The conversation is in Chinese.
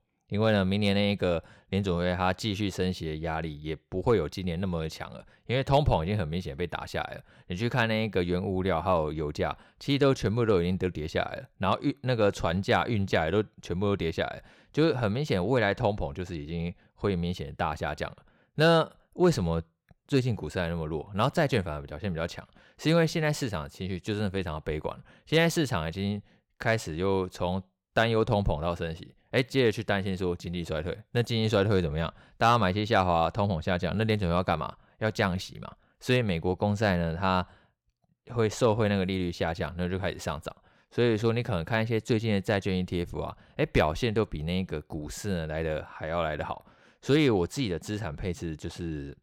因为呢，明年那一个联总会它继续升息的压力也不会有今年那么的强了，因为通膨已经很明显被打下来了。你去看那个原物料还有油价，其实都全部都已经都跌下来了，然后运那个船价运价也都全部都跌下来了，就是很明显未来通膨就是已经会明显大下降了。那为什么最近股市还那么弱，然后债券反而表现比较强？是因为现在市场的情绪就真的非常的悲观，现在市场已经开始又从担忧通膨到升息。哎、欸，接着去担心说经济衰退，那经济衰退会怎么样？大家买息下滑、啊，通膨下降，那联总要干嘛？要降息嘛。所以美国公债呢，它会受惠那个利率下降，那就开始上涨。所以说，你可能看一些最近的债券 ETF 啊，哎、欸，表现都比那个股市呢来的还要来得好。所以我自己的资产配置就是